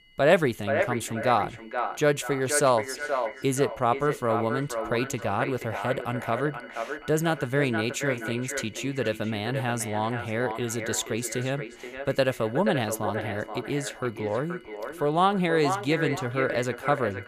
but everything comes from God. Judge for yourselves. Is it proper for a woman to pray to God with her head uncovered? Does not the very nature of things teach you that if a man has long hair, it is a disgrace to him, but that if a woman has long hair, it is her glory? For long hair is given to her as a covering.